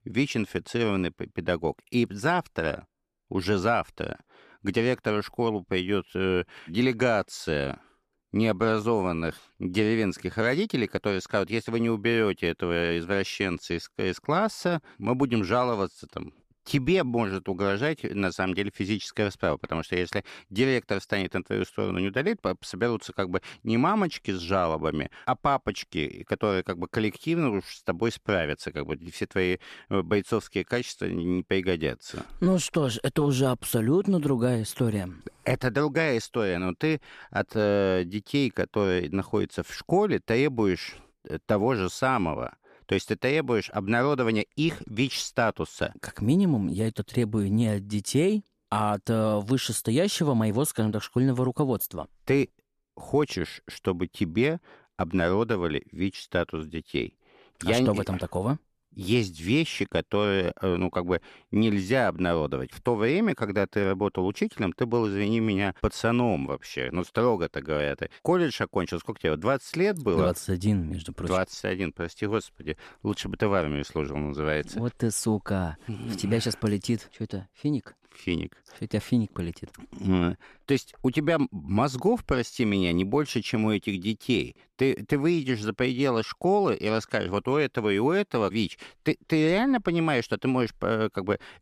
вич инфицированный педагог. И завтра, уже завтра, к директору школы пойдет э, делегация необразованных деревенских родителей, которые скажут, если вы не уберете этого извращенца из, из класса, мы будем жаловаться там тебе может угрожать, на самом деле, физическая расправа, потому что если директор станет на твою сторону не удалит, соберутся как бы не мамочки с жалобами, а папочки, которые как бы коллективно уж с тобой справятся, как бы все твои бойцовские качества не, не пригодятся. Ну что ж, это уже абсолютно другая история. Это другая история, но ты от э, детей, которые находятся в школе, требуешь того же самого. То есть ты требуешь обнародования их ВИЧ-статуса. Как минимум я это требую не от детей, а от вышестоящего моего, скажем так, школьного руководства. Ты хочешь, чтобы тебе обнародовали ВИЧ-статус детей. А я что не... в этом такого? Есть вещи, которые, ну, как бы, нельзя обнародовать. В то время, когда ты работал учителем, ты был, извини меня, пацаном вообще, ну, строго-то говоря. Ты. Колледж окончил, сколько тебе, было? 20 лет было? 21, между прочим. 21, прости, господи. Лучше бы ты в армию служил, называется. Вот ты, сука, в тебя сейчас полетит... Что это, финик? Финик. У тебя финик полетит. Mm. То есть у тебя мозгов, прости меня, не больше, чем у этих детей. Ты, ты выйдешь за пределы школы и расскажешь, вот у этого и у этого, ВИЧ, ты, ты реально понимаешь, что ты можешь как бы